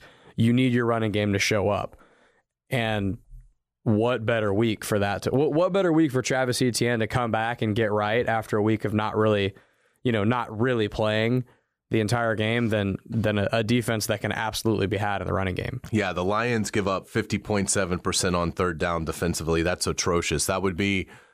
you need your running game to show up. And what better week for that? to What better week for Travis Etienne to come back and get right after a week of not really, you know, not really playing the entire game than than a, a defense that can absolutely be had in the running game. Yeah, the Lions give up fifty point seven percent on third down defensively. That's atrocious. That would be